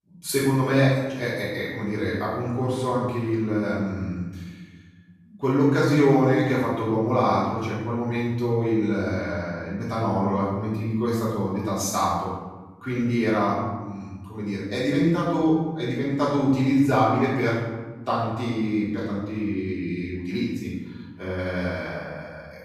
secondo me è, è, è come dire ha concorso anche il, um, quell'occasione che ha fatto l'uomo ladro cioè in quel momento il, uh, il metanolo l'alcometilico è stato detassato quindi era um, come dire, è, diventato, è diventato utilizzabile per tanti per tanti utilizzi eh,